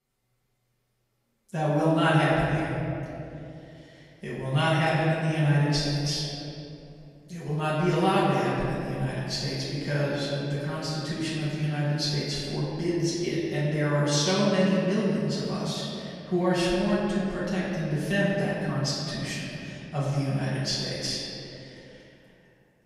that will not happen here. It will not happen in the United States. It will not be allowed to happen in the United States because the Constitution of the United States forbids it. And there are so many millions of us who are sworn to protect and defend that Constitution of the United States